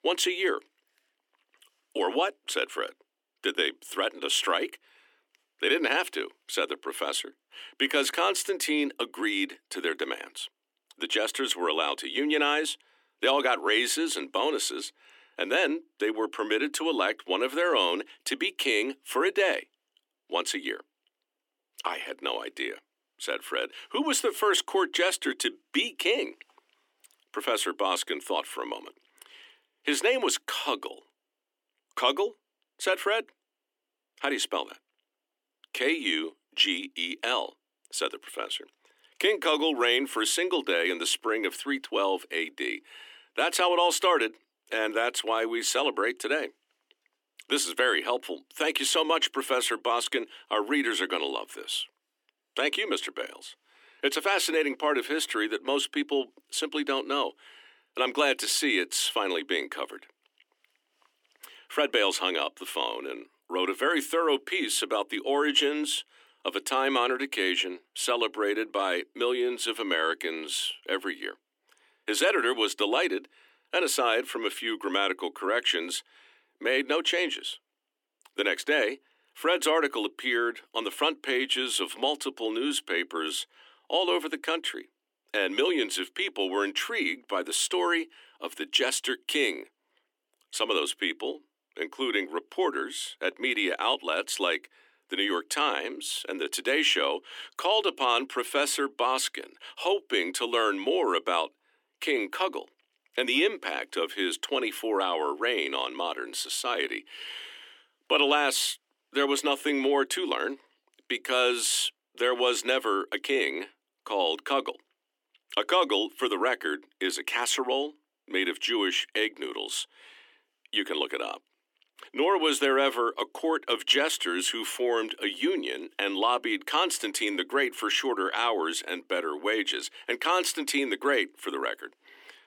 once a year. Or what? said Fred. Did they threaten to strike? They didn't have to, said the professor, because Constantine agreed to their demands. The jesters were allowed to unionize, they all got raises and bonuses, and then they were permitted to elect one of their own to be king for a day, once a year. I had no idea said Fred. Who was the first court jester to be king? Professor Boskin thought for a moment. His name was Kuggle. Kuggle? said Fred. How do you spell that? KUGEL, said the Professor. King Kuggle reigned for a single day in the spring of three hundred twelve AD. That's how it all started, and that's why we celebrate today. This is very helpful. Thank you so much, Professor Boskin. Our readers are going to love this. Thank you, Mr. Bales. It's a fascinating part of history that most people simply don't know, and I'm glad to see it's finally being covered. Fred Bales hung up the phone and wrote a very thorough piece about the origins of a time honored occasion celebrated by millions of Americans every year. His editor was delighted, and aside from a few grammatical corrections, made no changes. The next day, Fred's article appeared on the front pages of multiple newspapers all over the country, and millions of people were intrigued by the story of the Jester King. Some of those people, including reporters at media outlets like the New York Times and the Today Show, called upon Professor Boskin, hoping to learn more about King Kuggle and the impact of his 24 hour reign on modern society. But alas, there was nothing more to learn because there was never a king called Kugel. A Kugel, for the record, is a casserole made of Jewish egg noodles. You can look it up. Nor was there ever a court of jesters who formed a union and lobbied Constantine the Great for shorter hours and better wages. And Constantine the Great, for the record,